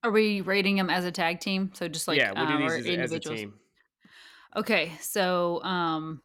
Are we rating them as a tag team? So just like yeah, we we'll do these uh, as, a, as a team. Okay, so um,